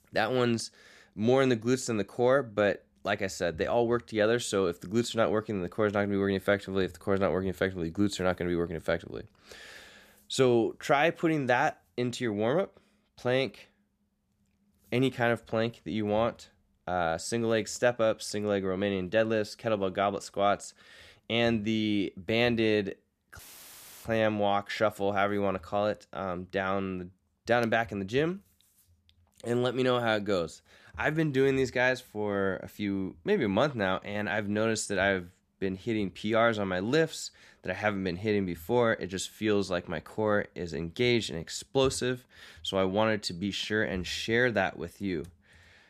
That one's more in the glutes than the core, but like I said, they all work together. So if the glutes are not working, then the core is not gonna be working effectively. If the core is not working effectively, the glutes are not gonna be working effectively. So try putting that into your warm up plank, any kind of plank that you want uh, single leg step ups, single leg Romanian deadlifts, kettlebell goblet squats, and the banded clam walk shuffle, however you wanna call it, um, down, down and back in the gym. And let me know how it goes. I've been doing these guys for a few, maybe a month now, and I've noticed that I've been hitting PRs on my lifts that I haven't been hitting before. It just feels like my core is engaged and explosive. So I wanted to be sure and share that with you.